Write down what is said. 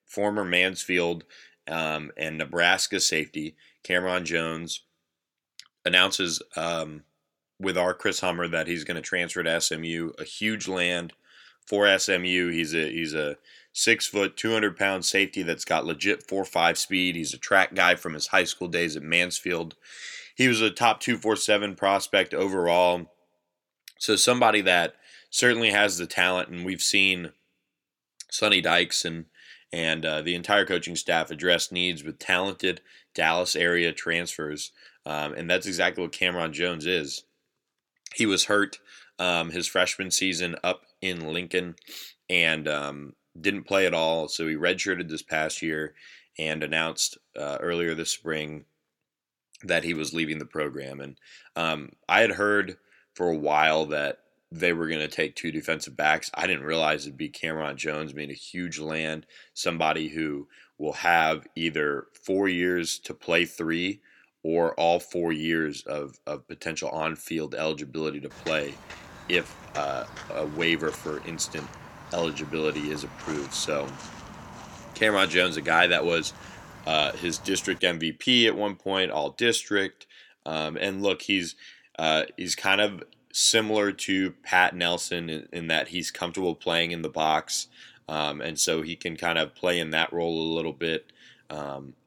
former mansfield. Um, and Nebraska safety Cameron Jones announces um, with our Chris Hummer that he's going to transfer to SMU. A huge land for SMU. He's a he's a six foot two hundred pound safety that's got legit four five speed. He's a track guy from his high school days at Mansfield. He was a top two four seven prospect overall. So somebody that certainly has the talent, and we've seen Sonny Dykes and. And uh, the entire coaching staff addressed needs with talented Dallas area transfers. Um, and that's exactly what Cameron Jones is. He was hurt um, his freshman season up in Lincoln and um, didn't play at all. So he redshirted this past year and announced uh, earlier this spring that he was leaving the program. And um, I had heard for a while that. They were going to take two defensive backs. I didn't realize it'd be Cameron Jones made a huge land, somebody who will have either four years to play three or all four years of, of potential on field eligibility to play if uh, a waiver for instant eligibility is approved. So, Cameron Jones, a guy that was uh, his district MVP at one point, all district. Um, and look, he's, uh, he's kind of. Similar to Pat Nelson in that he's comfortable playing in the box, um, and so he can kind of play in that role a little bit, um,